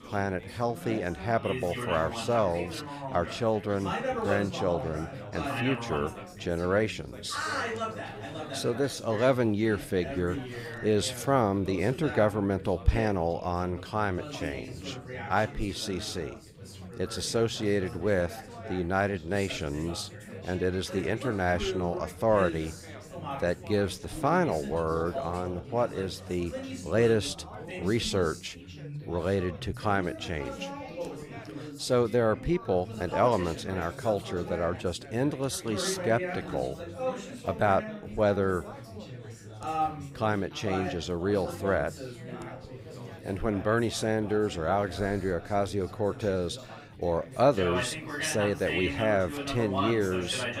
planet healthy and habitable for ourselves, our children, grandchildren, and future generations. So, this 11 year figure is from the Intergovernmental Panel on Climate Change, IPCC. It's associated with the United Nations, and it is the international authority that gives the final word on what is the latest research related to climate change. So, there are people and elements in our culture that are just endlessly skeptical. About whether climate change is a real threat. And when Bernie Sanders or Alexandria Ocasio Cortez or others say that we have 10 years